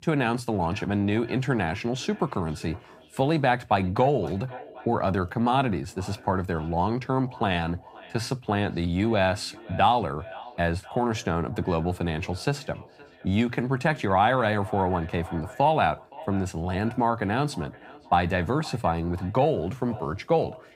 to announce the launch of a new international super currency, fully backed by gold or other commodities. This is part of their long-term plan to supplant the U.S. dollar as the cornerstone of the global financial system. You can protect your IRA or 401k from the fallout from this landmark announcement by diversifying with gold from Birch Gold.